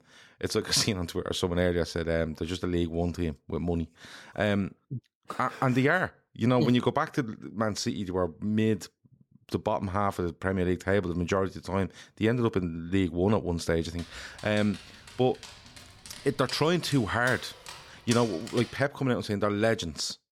it's like I've seen on Twitter, someone earlier said, um, they're just a League One team with money. Um, and, and they are, you know, when you go back to Man City, they were mid, the bottom half of the Premier League table, the majority of the time, they ended up in League One at one stage, I think. Um, but it, they're trying too hard. You know, like Pep coming out and saying they're legends.